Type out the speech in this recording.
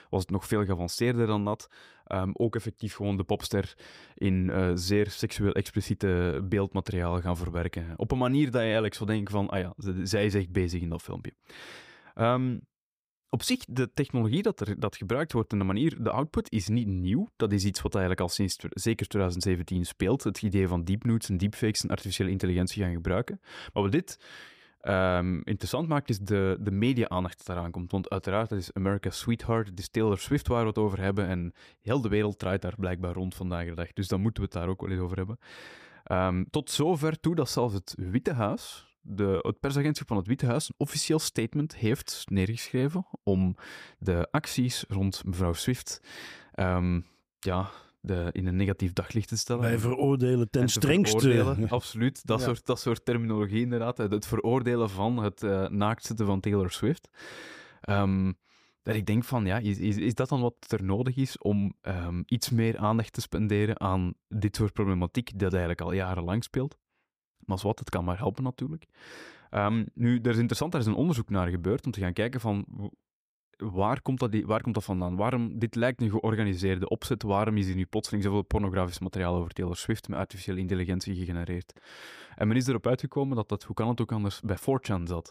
was het nog veel geavanceerder dan dat. Um, ook effectief gewoon de popster in uh, zeer seksueel expliciete beeldmateriaal gaan verwerken. op een manier dat je eigenlijk zou denken van. ah ja, ze, zij is echt bezig in dat filmpje. Um, op zich, de technologie dat, er, dat gebruikt wordt en de manier. de output is niet nieuw. Dat is iets wat eigenlijk al sinds zeker 2017 speelt. Het idee van deep notes en deepfakes en artificiële intelligentie gaan gebruiken. Maar wat dit. Um, interessant maakt is de, de media-aandacht die eraan komt, Want uiteraard, dat is America's Sweetheart, dat is Taylor Swift waar we het over hebben, en heel de wereld draait daar blijkbaar rond vandaag de dag. Dus dan moeten we het daar ook wel eens over hebben. Um, tot zover toe dat zelfs het Witte Huis, de, het persagentschap van het Witte Huis, een officieel statement heeft neergeschreven om de acties rond mevrouw Swift... Um, ja... De, in een negatief daglicht te stellen. Wij veroordelen ten te strengste, veroordelen, absoluut. Dat, ja. soort, dat soort terminologie inderdaad. Het veroordelen van het uh, zetten van Taylor Swift. Um, dat ja. ik denk van ja, is, is, is dat dan wat er nodig is om um, iets meer aandacht te spenderen aan dit soort problematiek dat eigenlijk al jarenlang speelt? Maar als wat. Dat kan maar helpen natuurlijk. Um, nu, er is interessant. Daar is een onderzoek naar gebeurd om te gaan kijken van. Waar komt, dat die, waar komt dat vandaan? Waarom, dit lijkt een georganiseerde opzet. Waarom is er nu plotseling zoveel pornografisch materiaal over Taylor Swift met artificiële intelligentie gegenereerd? En men is erop uitgekomen dat dat, hoe kan het ook anders, bij 4chan zat.